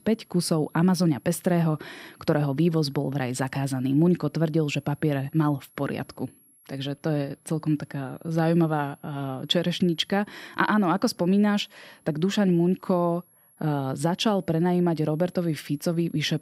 5 kusov Amazonia Pestrého, ktorého vývoz bol vraj zakázaný. Muňko tvrdil, že papiere mal v poriadku. Takže to je celkom taká zaujímavá čerešnička. A áno, ako spomínáš, tak Dušaň Muňko začal prenajímať Robertovi Ficovi vyše